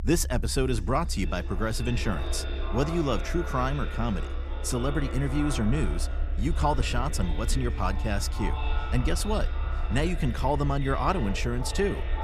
This episode is brought to you by Progressive Insurance. Whether you love true crime or comedy, celebrity interviews or news, you call the shots on What's in Your Podcast queue. And guess what? Now, you can call them on your auto insurance too